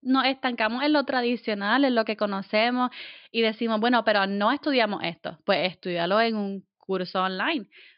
no estancamos en lo tradicional, en lo que conocemos y decimos bueno pero no estudiamos esto, pues estudialo en un curso online,